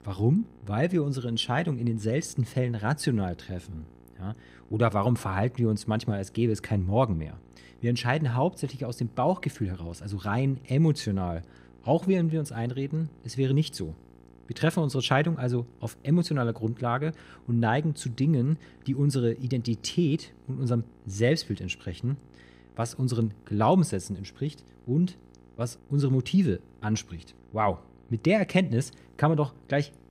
Warum? Weil wir unsere Entscheidung in den selbsten Fällen rational treffen. Ja? Oder warum verhalten wir uns manchmal, als gäbe es kein Morgen mehr? Wir entscheiden hauptsächlich aus dem Bauchgefühl heraus, also rein emotional. Auch wenn wir uns einreden, es wäre nicht so. Wir treffen unsere Entscheidung also auf emotionaler Grundlage und neigen zu Dingen, die unserer Identität und unserem Selbstbild entsprechen, was unseren Glaubenssätzen entspricht und was unsere Motive anspricht. Wow! Mit der Erkenntnis kann man doch gleich